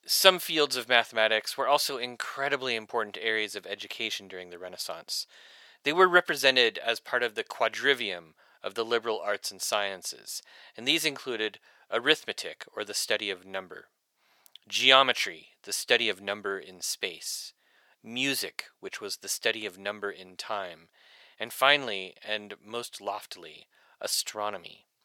Some fields of mathematics were also incredibly important areas of education during the Renaissance. They were represented as part of the quadrivium of the liberal arts and sciences, and these included arithmetic, or the study of number, geometry, the study of number in space, music, which was the study of number in time, and finally, and most loftily, astronomy,